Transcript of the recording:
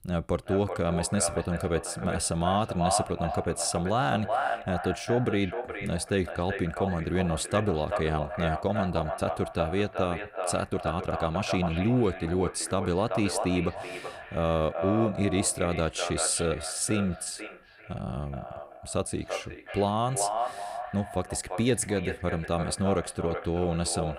par to, ka mēs nesaprotam, kāpēc mēs esam ātrāki, nesaprotam, kāpēc mēs slēdzam. Šobrīd, protams, Alpīna ir viena no stabilākajām komandām. 4. vietā, 4. Ārākā līnija, 4. attīstība. Ir izstrādāts šis simtgadīgs plāns. Nu, faktiski, 5 gadi varam mēs varam tādu situāciju noraksturot to, un esam,